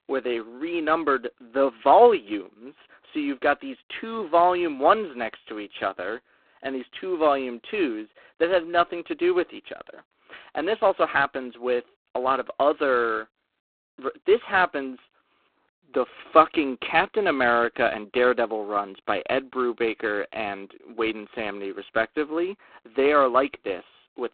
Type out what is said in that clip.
where they renumbered the volumes. So you've got these two volume ones next to each other and these two volume twos that have nothing to do with each other. And this also happens with a lot of other this happens. The fucking Captain America and Daredevil Runs by Ed Brubaker and Wade and Samney, respectively. They are like this